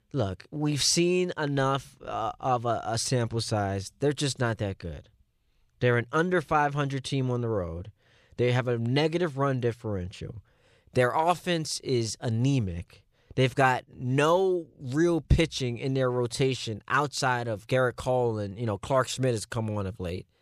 look, we've seen enough uh, of a, a sample size. They're just not that good. They're an under 500 team on the road. They have a negative run differential. Their offense is anemic. They've got no real pitching in their rotation outside of Garrett Cole and, you know, Clark Schmidt has come on of late.